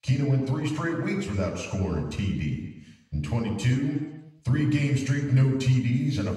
Keenan went three straight weeks without scoring a TD. In twenty two, three game streak no TDs and a